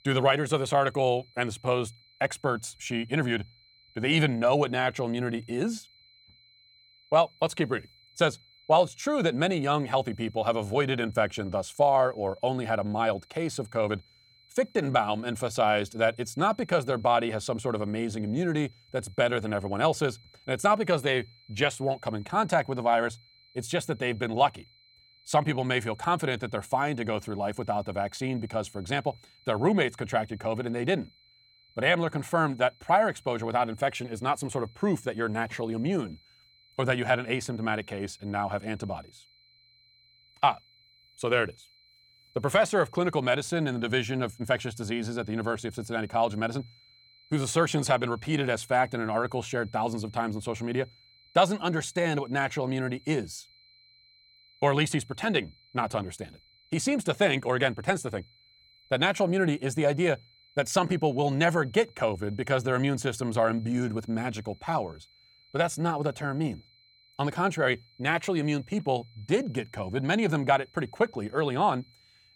Do the writers of this article and the supposed experts she interviewed, do they even know what natural immunity is? Well, let's keep reading. It says, while it's true that many young, healthy people have avoided infection thus far or only had a mild case of COVID, Fichtenbaum emphasized that it's not because their body has some sort of amazing immunity that's better than everyone else's. And it's not because they just won't come in contact with the virus, it's just that they've been lucky. Some people may feel confident that they're fine to go through life without the vaccine because, for example, their roommates contracted COVID and they didn't. But Amler confirmed that prior exposure without infection is not some sort of proof that you're naturally immune. Or that you had an asymptomatic case and now have antibodies. Ah, so there it is. The professor of clinical medicine in the Division of Infectious Diseases at the University of Cincinnati College of Medicine, whose assertions have been repeated as fact in an article shared thousands of times on social media, doesn't understand what natural immunity is. Or at least he's pretending not to understand it. He seems to think, or again, pretends to think, that natural immunity is the idea that some people will never get COVID because their immune systems are imbued with magical powers. But that's not what the term means. On the contrary, naturally immune people did get COVID. Many of them got it pretty quickly early on